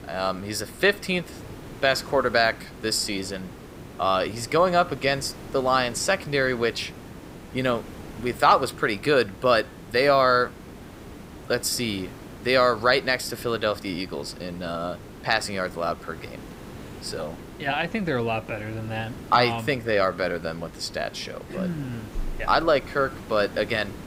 Um, he's the fifteenth best quarterback this season. Uh, he's going up against the Lions' secondary, which you know we thought was pretty good, but they are. Let's see, they are right next to Philadelphia Eagles in uh, passing yards allowed per game so yeah i think they're a lot better than that um, i think they are better than what the stats show but yeah. i like kirk but again